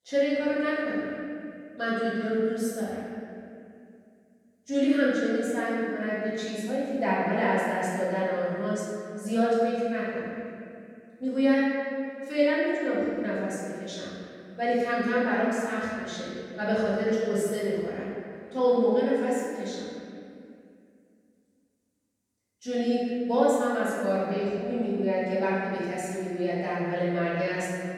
چرا این کارو نکنم؟ من توییتر رو دوست دارم. جولی همچنین سعی می کند به چیزهایی که در حال از دست دادن آنهاست زیاد فکر نکند. میگوید فعلا میتونم خوب نفس بکشم ولی کم کم برام سخت میشه و به خاطرش قصه میخورم تا اون موقع نفس میکشم. جولی باز هم از کارهای خوبی می گوید که وقتی به کسی میگوید در حال مرگ است